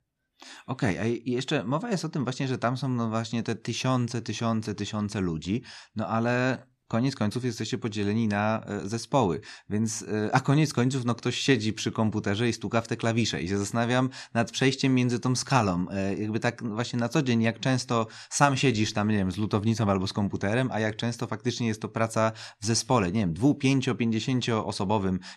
Okej, okay, a jeszcze mowa jest o tym właśnie, że tam są no właśnie te tysiące, tysiące, tysiące ludzi. No ale koniec końców jesteście podzieleni na zespoły, więc, a koniec końców no ktoś siedzi przy komputerze i stuka w te klawisze i się zastanawiam nad przejściem między tą skalą, jakby tak właśnie na co dzień, jak często sam siedzisz tam, nie wiem, z lutownicą albo z komputerem, a jak często faktycznie jest to praca w zespole, nie wiem, dwu-, pięcio-, pięćdziesięcioosobowym,